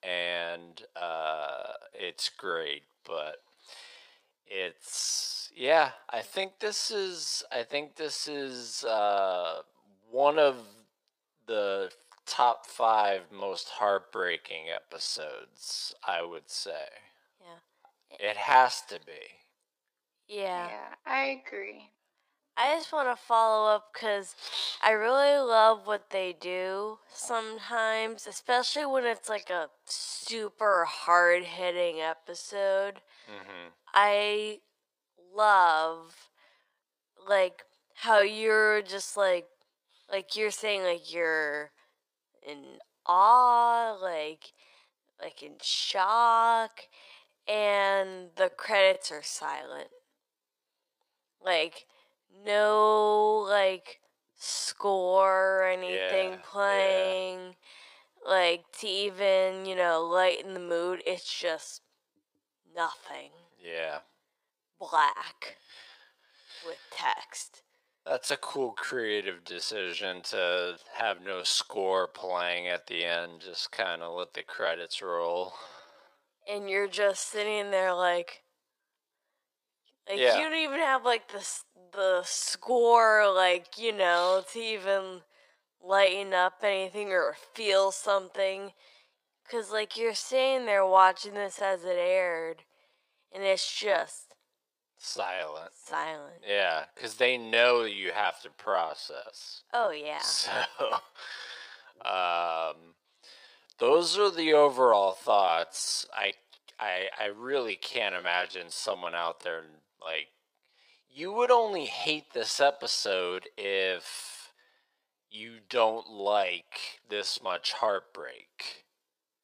and uh, it's great. But. It's yeah. I think this is. I think this is uh, one of the top five most heartbreaking episodes. I would say. Yeah. It has to be. Yeah, yeah I agree. I just want to follow up because I really love what they do sometimes, especially when it's like a super hard hitting episode. Mm-hmm. I love like how you're just like like you're saying like you're in awe, like like in shock, and the credits are silent, like no like score or anything yeah, playing yeah. like to even you know lighten the mood it's just nothing yeah black with text that's a cool creative decision to have no score playing at the end just kind of let the credits roll and you're just sitting there like like yeah. you don't even have like this the score like you know to even lighten up anything or feel something because like you're sitting there watching this as it aired and it's just silent silent yeah because they know you have to process oh yeah so um those are the overall thoughts. I, I I really can't imagine someone out there like you would only hate this episode if you don't like this much heartbreak.